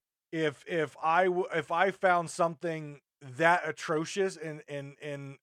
if if i if i found something that atrocious in in in